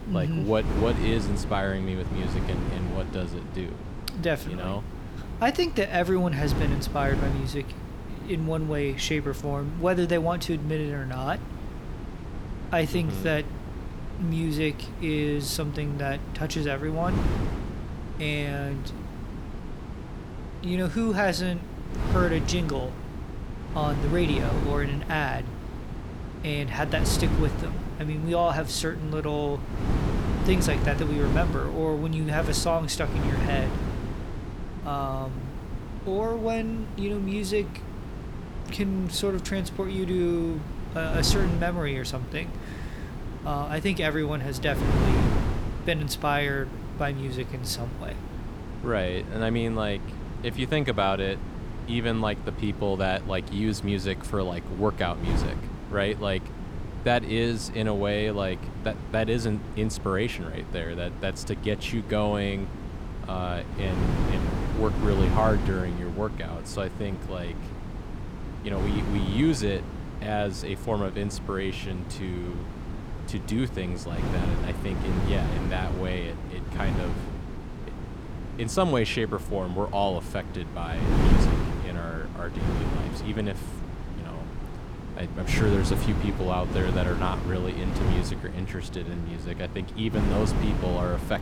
Mm-hmm. Like, what, what is inspiring me with music and, and what does it do? Definitely. You know? I think that everyone has been inspired by music in one way, shape, or form, whether they want to admit it or not. I think mm-hmm. that music is something that touches everyone. And, you know, who hasn't heard a jingle on the radio or in an ad and had that stick with them? I mean, we all have certain little things like that that we remember, or when you have a song stuck in your head, um, or when, you know, music can sort of transport you to a certain memory or something. Uh, I think everyone has definitely been inspired by music in some way. Right. And I mean like if you think about it, even like the people that like use music for like workout music, right? Like that is in a way like that that is an inspiration right there. That that's to get you going uh and and work really hard during your workout. So I think like, you know, we we use it as a form of inspiration to, to do things like that, and I think in yeah in that way it it kind of, it, in some way shape or form we're all affected by music in our our daily lives. Even if you know, I, I'm sure there's a few people out there that are not really into music or interested in music. I think even those people are